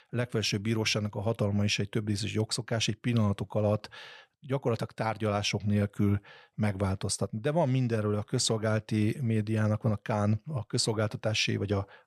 legfelsőbb bíróságnak a hatalma is egy több évtizedes jogszokás, egy pillanatok alatt gyakorlatilag tárgyalások nélkül megváltoztatni. De van mindenről a közszolgálti médiának, van a kán, a közszolgáltatási, vagy a